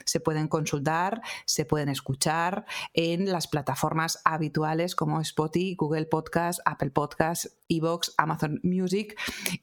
se pueden consultar, se pueden escuchar en las plataformas habituales como Spotify, Google Podcasts, Apple Podcasts iBox, Amazon Music,